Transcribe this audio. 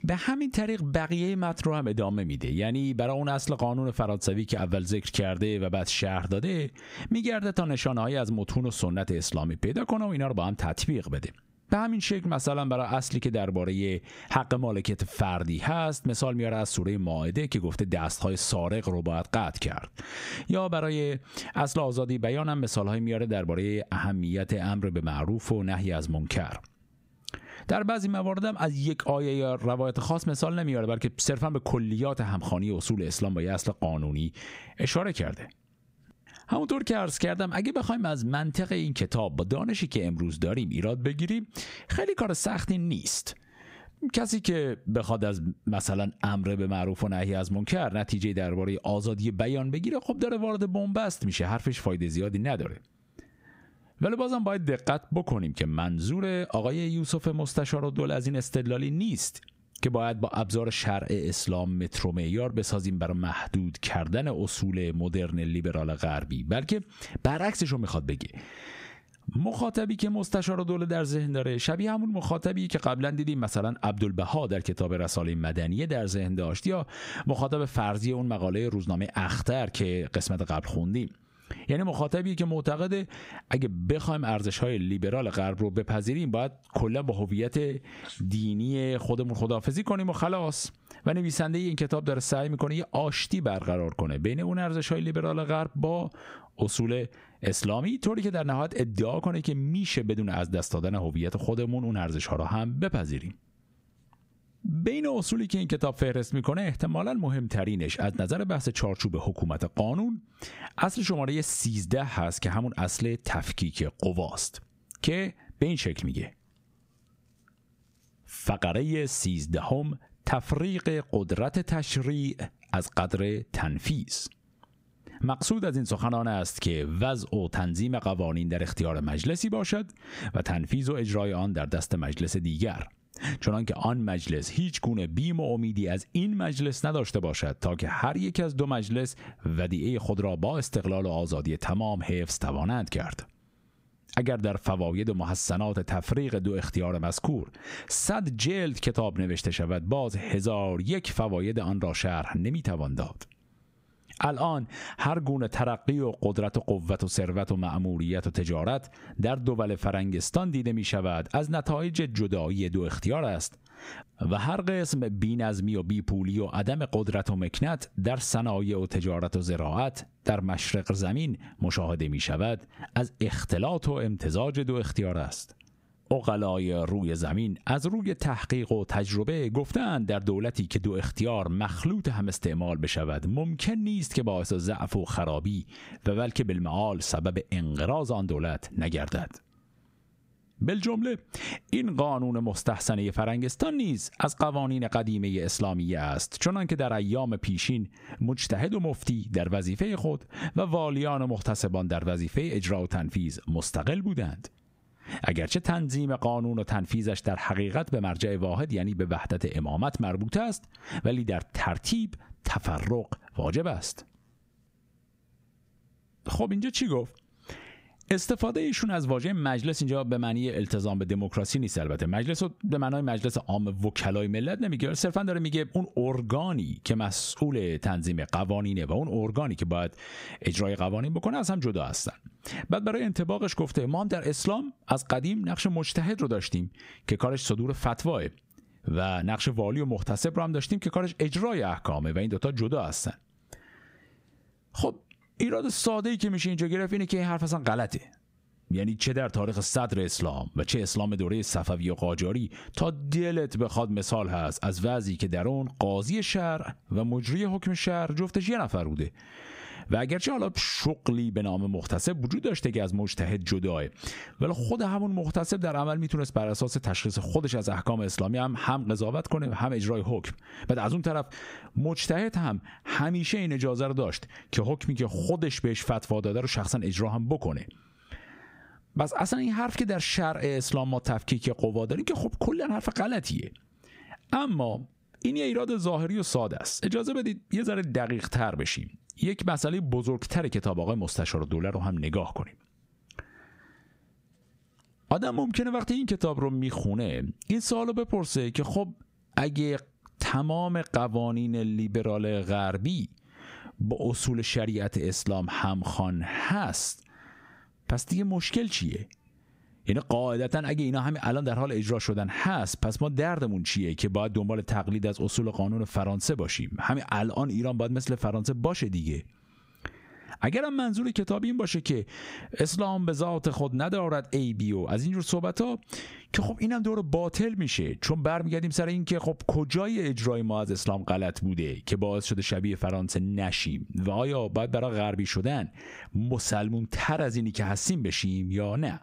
به همین طریق بقیه متن رو هم ادامه میده یعنی برای اون اصل قانون فرانسوی که اول ذکر کرده و بعد شهر داده میگرده تا نشانه از متون و سنت اسلامی پیدا کنه و اینا رو با هم تطبیق بده به همین شکل مثلا برای اصلی که درباره حق مالکیت فردی هست مثال میاره از سوره ماعده که گفته دستهای سارق رو باید قطع کرد یا برای اصل آزادی بیانم مثالهایی میاره درباره اهمیت امر به معروف و نهی از منکر در بعضی موارد هم از یک آیه یا روایت خاص مثال نمیاره بلکه صرفا به کلیات همخانی اصول اسلام با یه اصل قانونی اشاره کرده همونطور که عرض کردم اگه بخوایم از منطق این کتاب با دانشی که امروز داریم ایراد بگیریم خیلی کار سختی نیست کسی که بخواد از مثلا امر به معروف و نهی از منکر نتیجه درباره آزادی بیان بگیره خب داره وارد بنبست میشه حرفش فایده زیادی نداره ولی بله بازم باید دقت بکنیم که منظور آقای یوسف مستشار و دول از این استدلالی نیست که باید با ابزار شرع اسلام متر و میار بسازیم برای محدود کردن اصول مدرن لیبرال غربی بلکه برعکسش رو میخواد بگه مخاطبی که مستشار و در ذهن داره شبیه همون مخاطبی که قبلا دیدیم مثلا عبدالبها در کتاب رساله مدنیه در ذهن داشت یا مخاطب فرضی اون مقاله روزنامه اختر که قسمت قبل خوندیم یعنی مخاطبی که معتقد اگه بخوایم ارزش‌های لیبرال غرب رو بپذیریم باید کلا با هویت دینی خودمون خدافزی کنیم و خلاص و نویسنده ای این کتاب داره سعی میکنه یه آشتی برقرار کنه بین اون ارزش‌های لیبرال غرب با اصول اسلامی طوری که در نهایت ادعا کنه که میشه بدون از دست دادن هویت خودمون اون ارزش‌ها رو هم بپذیریم بین اصولی که این کتاب فهرست میکنه احتمالا مهمترینش از نظر بحث چارچوب حکومت قانون اصل شماره 13 هست که همون اصل تفکیک قواست که به این شکل میگه فقره 13 هم تفریق قدرت تشریع از قدر تنفیز مقصود از این سخنان است که وضع و تنظیم قوانین در اختیار مجلسی باشد و تنفیز و اجرای آن در دست مجلس دیگر چنان که آن مجلس هیچ گونه بیم و امیدی از این مجلس نداشته باشد تا که هر یک از دو مجلس ودیعه خود را با استقلال و آزادی تمام حفظ توانند کرد. اگر در فواید و محسنات تفریق دو اختیار مذکور صد جلد کتاب نوشته شود باز هزار یک فواید آن را شرح نمی توان داد. الان هر گونه ترقی و قدرت و قوت و ثروت و معمولیت و تجارت در دوبل فرنگستان دیده می شود از نتایج جدایی دو اختیار است و هر قسم بی نظمی و بی پولی و عدم قدرت و مکنت در صنایع و تجارت و زراعت در مشرق زمین مشاهده می شود از اختلاط و امتزاج دو اختیار است. اقلای روی زمین از روی تحقیق و تجربه گفتن در دولتی که دو اختیار مخلوط هم استعمال بشود ممکن نیست که باعث ضعف و خرابی و بلکه بالمعال سبب انقراض آن دولت نگردد. بل جمله این قانون مستحسنه فرنگستان نیز از قوانین قدیمه اسلامی است چون که در ایام پیشین مجتهد و مفتی در وظیفه خود و والیان و مختصبان در وظیفه اجرا و تنفیذ مستقل بودند اگرچه تنظیم قانون و تنفیزش در حقیقت به مرجع واحد یعنی به وحدت امامت مربوط است ولی در ترتیب تفرق واجب است خب اینجا چی گفت؟ استفاده ایشون از واژه مجلس اینجا به معنی التزام به دموکراسی نیست البته مجلس و به معنای مجلس عام وکلای ملت نمیگه صرفا داره میگه اون ارگانی که مسئول تنظیم قوانینه و اون ارگانی که باید اجرای قوانین بکنه از هم جدا هستن بعد برای انتباقش گفته ما هم در اسلام از قدیم نقش مجتهد رو داشتیم که کارش صدور فتوا و نقش والی و مختصب رو هم داشتیم که کارش اجرای احکامه و این دوتا جدا هستن خب ایراد ساده ای که میشه اینجا گرفت اینه که این حرف اصلا غلطه یعنی چه در تاریخ صدر اسلام و چه اسلام دوره صفوی و قاجاری تا دلت بخواد مثال هست از وضعی که در اون قاضی شهر و مجری حکم شهر جفتش یه نفر بوده و اگرچه حالا شغلی به نام مختصب وجود داشته که از مجتهد جداه ولی خود همون مختصب در عمل میتونست بر اساس تشخیص خودش از احکام اسلامی هم قضاوت کنه و هم اجرای حکم و از اون طرف مجتهد هم همیشه این اجازه رو داشت که حکمی که خودش بهش فتوا داده رو شخصا اجرا هم بکنه بس اصلا این حرف که در شرع اسلام ما تفکیک قوا داریم که خب کلا حرف غلطیه اما این یه ایراد ظاهری و ساده است اجازه بدید یه ذره دقیق تر بشیم یک مسئله بزرگتر کتاب آقای مستشار دولر رو هم نگاه کنیم آدم ممکنه وقتی این کتاب رو میخونه این سآل رو بپرسه که خب اگه تمام قوانین لیبرال غربی با اصول شریعت اسلام همخوان هست پس دیگه مشکل چیه؟ یعنی قاعدتا اگه اینا همه الان در حال اجرا شدن هست پس ما دردمون چیه که باید دنبال تقلید از اصول قانون فرانسه باشیم همه الان ایران باید مثل فرانسه باشه دیگه اگرم منظور کتاب این باشه که اسلام به ذات خود ندارد ای بیو از اینجور صحبت ها که خب اینم دور باطل میشه چون برمیگردیم سر اینکه خب کجای اجرای ما از اسلام غلط بوده که باعث شده شبیه فرانسه نشیم و آیا باید برای غربی شدن مسلمون تر از اینی که هستیم بشیم یا نه